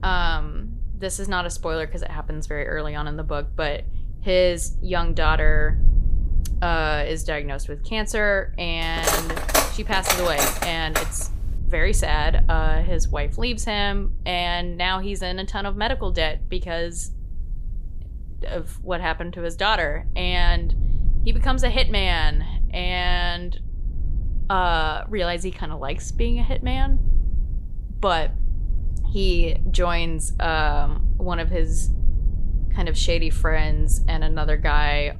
Um, this is not a spoiler because it happens very early on in the book, but his young daughter uh, is diagnosed with cancer and she passes away, and it's very sad. Uh, his wife leaves him, and now he's in a ton of medical debt because of what happened to his daughter and he becomes a hitman and uh realize he kind of likes being a hitman but he joins um one of his kind of shady friends and another guy